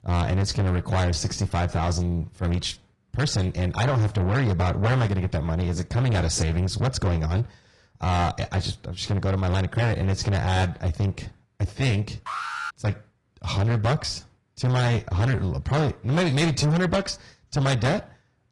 uh, and it's going to require sixty five thousand from each person. And I don't have to worry about where am I going to get that money? Is it coming out of savings? What's going on? Uh, I just I'm just gonna go to my line of credit and it's gonna add I think I think it's like a hundred bucks to my hundred probably maybe maybe two hundred bucks to my debt